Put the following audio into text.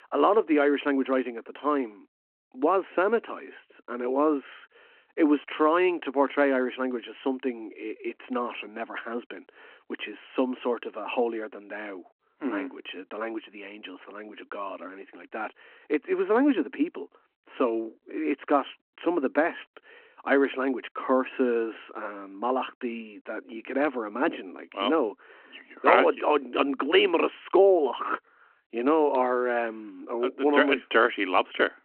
a lot of the irish language writing at the time, was sanitised and it was, it was trying to portray Irish language as something it's not and never has been, which is some sort of a holier than thou mm-hmm. language, the language of the angels, the language of God, or anything like that. It it was the language of the people, so it's got some of the best Irish language curses and malachdi that you could ever imagine, like well, you know, unglamorous oh, scolach, you know, or um, or a one der- of dirty my, lobster.